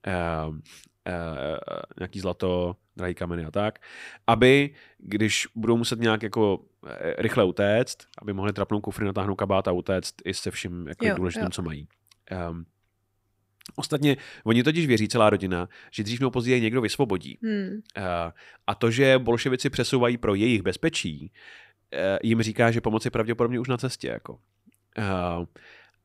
Uh, uh, uh, nějaký zlato, drahý kameny a tak, aby, když budou muset nějak jako uh, rychle utéct, aby mohli trapnout kufry, natáhnout kabát a utéct i se jako jo, důležitým, jo. co mají. Um, ostatně, oni totiž věří, celá rodina, že dřív později někdo vysvobodí. Hmm. Uh, a to, že bolševici přesouvají pro jejich bezpečí, uh, jim říká, že pomoc je pravděpodobně už na cestě. jako. Uh,